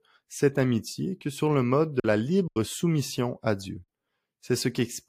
cette amitié que sur le mode de la libre soumission à Dieu. C'est ce